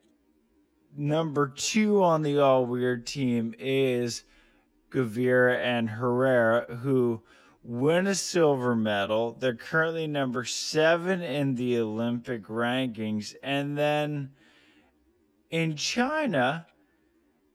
number two on the all-weird team is Guevara and Herrera, who win a silver medal. They're currently number seven in the Olympic rankings. And then in China,